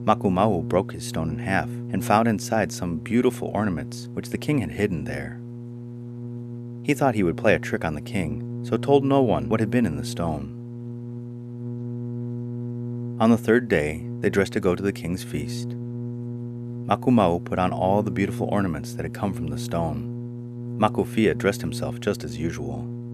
Makumau broke his stone in half and found inside some beautiful ornaments, which the king had hidden there. He thought he would play a trick on the king, so told no one what had been in the stone. On the third day they dressed to go to the king's feast. Makumau put on all the beautiful ornaments that had come from the stone. Makufia dressed himself just as usual.